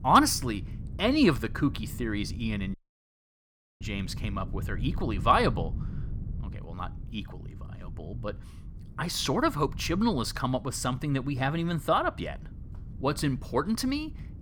Honestly, any of the kooky theories Ian and James came up with are equally viable. Okay, well, not equally viable, but I sort of hope Chibnall has come up with something that we haven't even thought up yet. What's important to me?